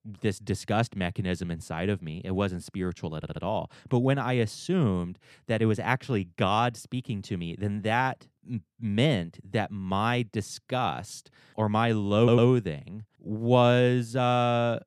this disgust mechanism inside of me it wasn't spiritual at all but when i assumed that it was actually god speaking to me then that meant that my disgust or my loathing was uh,